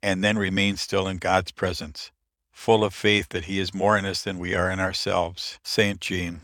and then remain still in God's presence. Full of faith that He is more in us than we are in ourselves. Saint Jean,